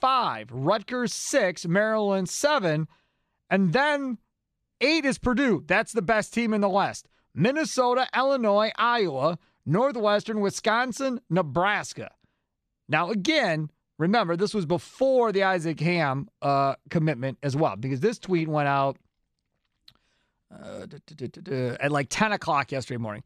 Rutgers, six. Maryland, seven. And then eight is Purdue. That's the best team in the West. Minnesota, Illinois, Iowa, Northwestern, Wisconsin, Nebraska. Now, again, remember, this was before the Isaac Ham uh, commitment as well, because this tweet went out uh, at like 10 o'clock yesterday morning.